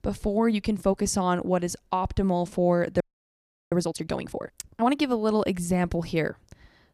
before you can focus on what is optimal for the results you're going for. I wanna give a little example here.